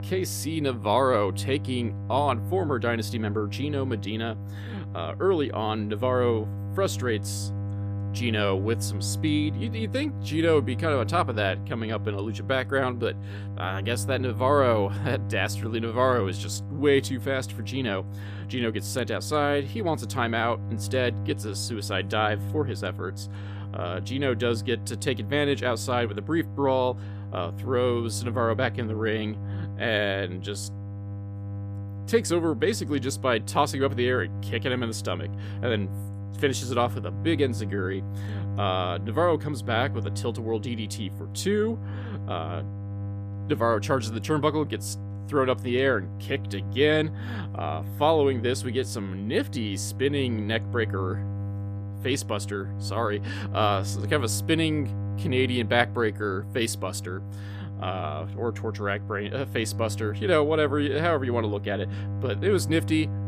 kc navarro taking on former dynasty member gino medina. Uh, early on, navarro frustrates. Gino with some speed. You'd think Gino would be kind of on top of that coming up in a Lucha background, but I guess that Navarro, that dastardly Navarro, is just way too fast for Gino. Gino gets sent outside. He wants a timeout. Instead, gets a suicide dive for his efforts. Uh, Gino does get to take advantage outside with a brief brawl, uh, throws Navarro back in the ring, and just takes over basically just by tossing him up in the air and kicking him in the stomach. And then Finishes it off with a big Enziguri. Uh, Navarro comes back with a tilt-a-world DDT for two. Uh, Navarro charges the turnbuckle, gets thrown up in the air, and kicked again. Uh, following this, we get some nifty spinning neckbreaker, facebuster. Sorry, uh, so kind of a spinning. Canadian backbreaker facebuster, uh, or torture act brain, uh, face facebuster, you know, whatever, however you want to look at it, but it was nifty,